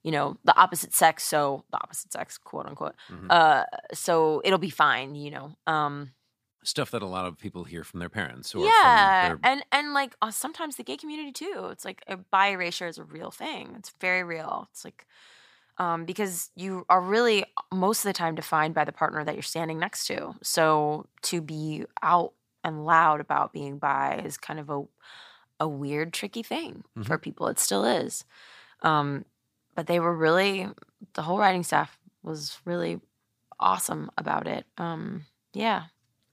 you know, the opposite sex, so the opposite sex, quote unquote. Mm-hmm. Uh, so it'll be fine, you know. Um, Stuff that a lot of people hear from their parents. Or yeah. From their- and and like uh, sometimes the gay community too. It's like a bi erasure is a real thing. It's very real. It's like um, because you are really most of the time defined by the partner that you're standing next to. So to be out and loud about being bi is kind of a, a weird, tricky thing mm-hmm. for people. It still is. Um, but they were really the whole writing staff was really awesome about it. Um, yeah,